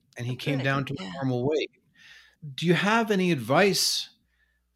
and he okay. came down to yeah. a normal weight. Do you have any advice?